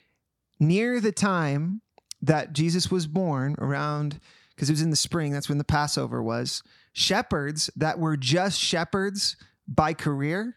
near the time that Jesus was born, around because it was in the spring, that's when the Passover was, shepherds that were just shepherds by career